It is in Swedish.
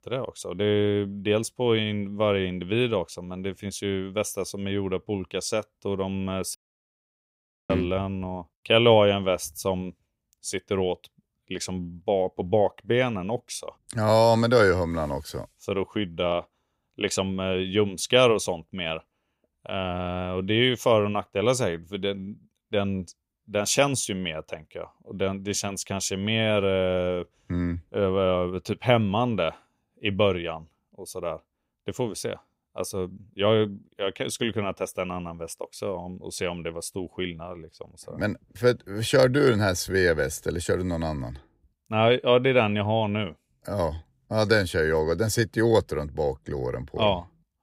också. Det är Dels på in- varje individ också men det finns ju västar som är gjorda på olika sätt och de sitter ställen. Mm. och Kelly har ju en väst som sitter åt liksom ba- på bakbenen också. Ja men då är ju humlan också. För att skydda liksom, äh, ljumskar och sånt mer. Uh, och det är ju för och nackdelar säkert. Den känns ju mer tänker jag. Den, det känns kanske mer eh, mm. ö, ö, ö, typ hämmande i början. och så där. Det får vi se. Alltså, jag, jag skulle kunna testa en annan väst också om, och se om det var stor skillnad. Liksom, och så. Men för, Kör du den här Svea-väst eller kör du någon annan? Nej, ja, det är den jag har nu. Ja, ja den kör jag och den sitter ju åter runt baklåren på. Ja.